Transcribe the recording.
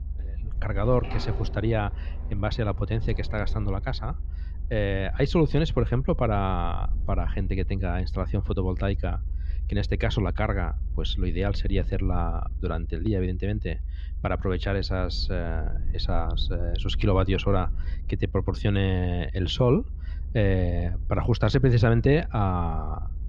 el cargador que se ajustaría en base a la potencia que está gastando la casa eh, hay soluciones por ejemplo para, para gente que tenga instalación fotovoltaica que en este caso la carga pues lo ideal sería hacerla durante el día evidentemente para aprovechar esas eh, esas eh, esos kilovatios hora que te proporcione el sol eh, para ajustarse precisamente a